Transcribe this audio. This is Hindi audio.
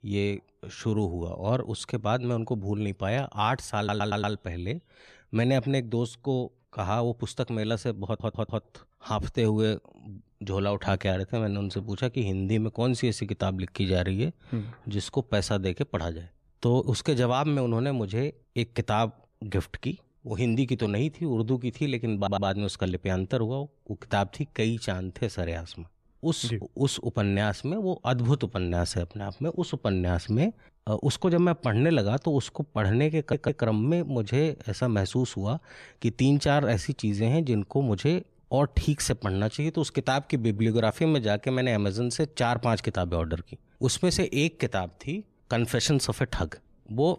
ये शुरू हुआ और उसके बाद मैं उनको भूल नहीं पाया आठ साल पहले मैंने अपने एक दोस्त को कहा वो पुस्तक मेला से बहुत हाँफते हुए झोला उठा के आ रहे थे मैंने उनसे पूछा कि हिंदी में कौन सी ऐसी किताब लिखी जा रही है जिसको पैसा दे के पढ़ा जाए तो उसके जवाब में उन्होंने मुझे एक किताब गिफ्ट की वो हिंदी की तो नहीं थी उर्दू की थी लेकिन बाद में उसका लिप्यांतर हुआ वो किताब थी कई चांद थे सरेसम उस उस उपन्यास में वो अद्भुत उपन्यास है अपने आप में उस उपन्यास में Uh, उसको जब मैं पढ़ने लगा तो उसको पढ़ने के क्रम में मुझे ऐसा महसूस हुआ कि तीन चार ऐसी चीज़ें हैं जिनको मुझे और ठीक से पढ़ना चाहिए तो उस किताब की बिब्लियोग्राफी में जाके मैंने अमेजन से चार पांच किताबें ऑर्डर की उसमें से एक किताब थी कन्फेशन ऑफ ए ठग वो